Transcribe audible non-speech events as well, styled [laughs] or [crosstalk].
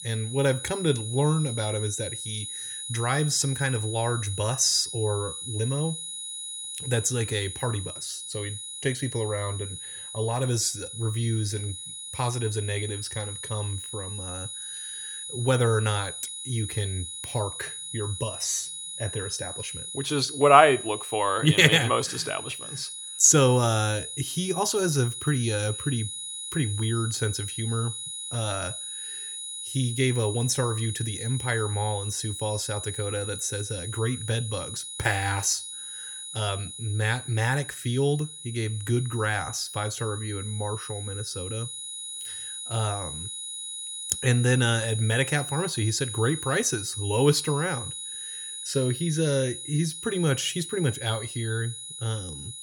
And what I've come to learn about him is that he drives some kind of large bus or limo that's like a party bus. So he takes people around, and a lot of his reviews and positives and negatives kind of come from uh, whether or not you can park your bus at their establishment, which is what I look for yeah. in, in most establishments. [laughs] So uh, he also has a pretty, uh, pretty, pretty weird sense of humor. Uh, he gave a one-star review to the Empire Mall in Sioux Falls, South Dakota, that says uh, "Great bed bugs, pass." Um, Matt Matic Field. He gave good grass five-star review in Marshall, Minnesota. Um, and then uh, at Medicap Pharmacy, he said great prices, lowest around. So he's uh, he's pretty much he's pretty much out here. Um,